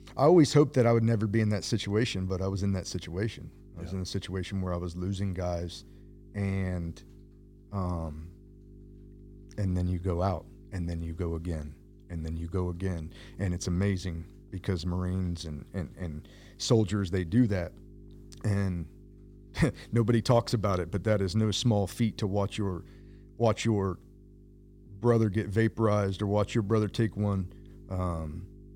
I always hoped that I would never be in that situation, but I was in that situation. I was yeah. in a situation where I was losing guys and um, and then you go out and then you go again, and then you go again and it's amazing because marines and and, and soldiers they do that, and nobody talks about it, but that is no small feat to watch your watch your brother get vaporized or watch your brother take one um,